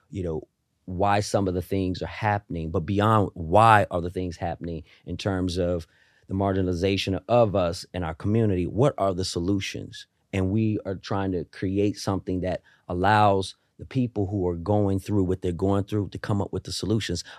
you know why some of the things are happening but beyond why are the things happening in terms of the marginalization of us and our community what are the solutions and we are trying to create something that allows the people who are going through what they're going through to come up with the solutions